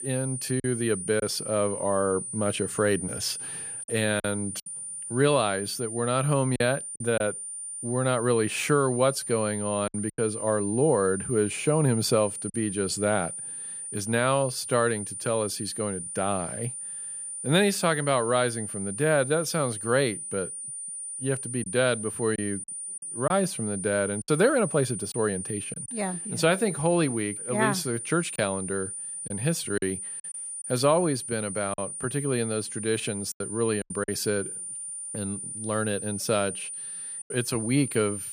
into the abyss of our much afraidness and realize that we're not home yet that we're not really sure what's going on because our lord who has shown himself to be just that is now starting to tell us he's going to die and then he's talking about rising from the dead that sounds great but you have to be dead before you rise from the dead and so they're in a place of disorientation yeah and yeah. so i think holy week at yeah. least the church calendar and history has always been about, particularly in those traditions that really embrace it and learn it and such, it's a week of,